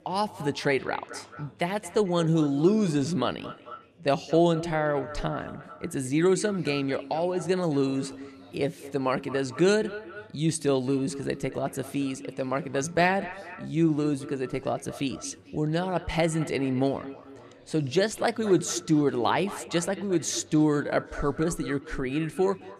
off the trade route. That's the one who loses money. The whole entire time. It's a zero sum game. You're always gonna lose. If the market does good, you still lose because they take lots of fees. If the market does bad, you lose because they take lots of fees. We're not a peasant anymore. So, just like we would steward life, just like we would steward a purpose that you're created for,